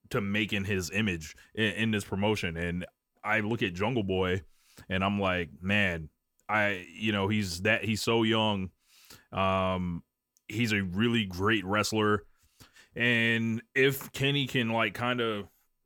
to make in his image in, in this promotion and i look at jungle boy and i'm like man i you know he's that he's so young um he's a really great wrestler and if kenny can like kind of